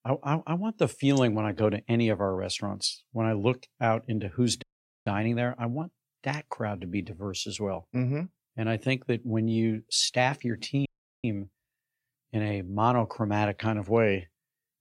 I, I, I want the feeling when i go to any of our restaurants when i look out into who's dining there i want that crowd to be diverse as well mm-hmm. and i think that when you staff your team in a monochromatic kind of way